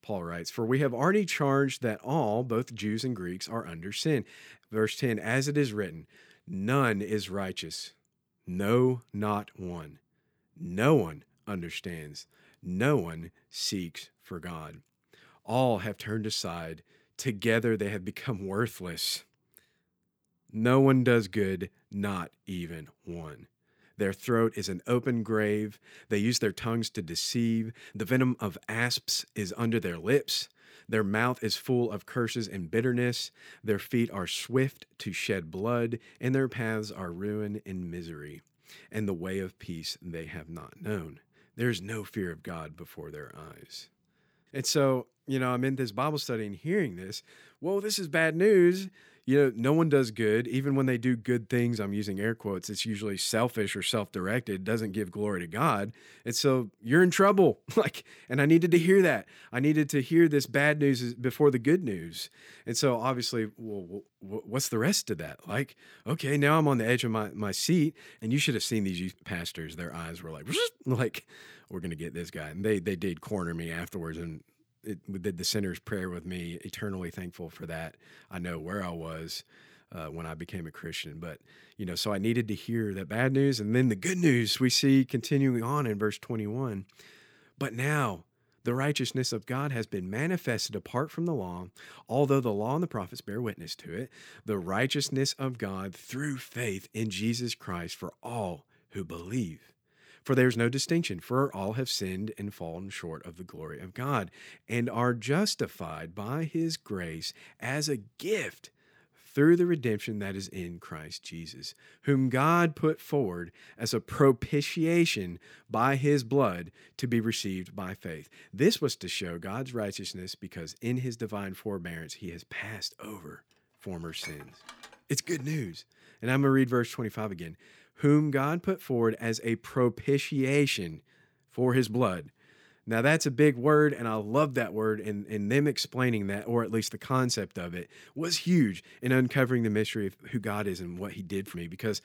paul writes for we have already charged that all both Jews and Greeks are under sin verse 10 as it is written none is righteous no, not one. No one understands. No one seeks for God. All have turned aside. Together they have become worthless. No one does good, not even one their throat is an open grave they use their tongues to deceive the venom of asps is under their lips their mouth is full of curses and bitterness their feet are swift to shed blood and their paths are ruin and misery and the way of peace they have not known there's no fear of god before their eyes and so you know i'm in this bible study and hearing this well this is bad news you know, no one does good. Even when they do good things, I'm using air quotes. It's usually selfish or self-directed. Doesn't give glory to God, and so you're in trouble. Like, and I needed to hear that. I needed to hear this bad news before the good news. And so, obviously, well, what's the rest of that like? Okay, now I'm on the edge of my, my seat. And you should have seen these pastors. Their eyes were like, like, we're gonna get this guy. And they they did corner me afterwards. And it did the sinner's prayer with me, eternally thankful for that. I know where I was uh, when I became a Christian. But, you know, so I needed to hear the bad news. And then the good news we see continuing on in verse 21 But now the righteousness of God has been manifested apart from the law, although the law and the prophets bear witness to it, the righteousness of God through faith in Jesus Christ for all who believe. For there is no distinction, for all have sinned and fallen short of the glory of God, and are justified by His grace as a gift through the redemption that is in Christ Jesus, whom God put forward as a propitiation by His blood to be received by faith. This was to show God's righteousness, because in His divine forbearance He has passed over former sins. It's good news. And I'm going to read verse 25 again, whom God put forward as a propitiation for his blood. Now, that's a big word, and I love that word. And, and them explaining that, or at least the concept of it, was huge in uncovering the mystery of who God is and what he did for me. Because